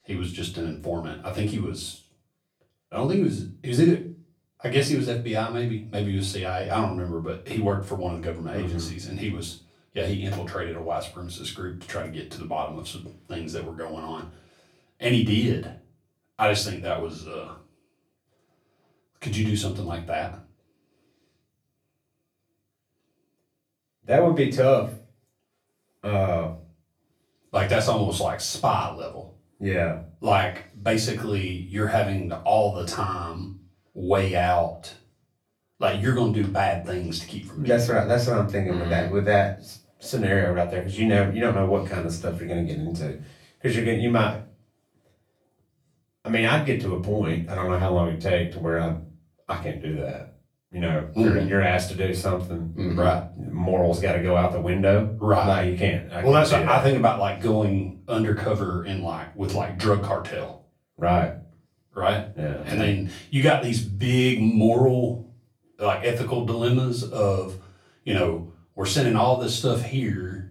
he was just an informant. I think he was. I don't think he was. He was either. I guess he was FBI. Maybe maybe he was CIA. I don't remember. But he worked for one of the government agencies, uh-huh. and he was yeah he infiltrated a white supremacist group to try to get to the bottom of some things that were going on and he did i just think that was uh could you do something like that that would be tough uh like that's almost like spy level yeah like basically you're having all the time way out like you are going to do bad things to keep from me. That's what I that's what I am thinking mm-hmm. with that with that scenario right there because you know you don't know what kind of stuff you are going to get into because you are going you might. I mean, I'd get to a point. I don't know how long it would take, to where I, I can't do that. You know, mm-hmm. you are asked to do something, mm-hmm. right? Morals got to go out the window, right? Like, you can't. I well, can't that's what that. I think about. Like going undercover in like with like drug cartel, right? Right. Yeah, and yeah. then you got these big moral like ethical dilemmas of, you know, we're sending all this stuff here